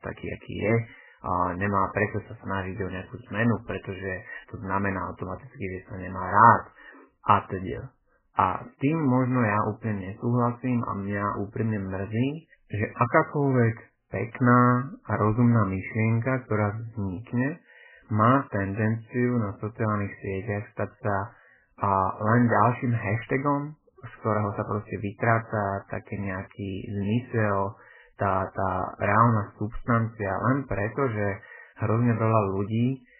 taký, aký je, a nemá prečo sa snažiť o nejakú zmenu, pretože to znamená automaticky, že sa nemá rád a teď. A s tým možno ja úplne nesúhlasím a mňa úprimne mrzí, že akákoľvek pekná a rozumná myšlienka, ktorá vznikne, má tendenciu na sociálnych sieťach stať sa len ďalším hashtagom, z ktorého sa proste vytráca taký nejaký zmysel, tá, tá reálna substancia len preto, že hrozne veľa ľudí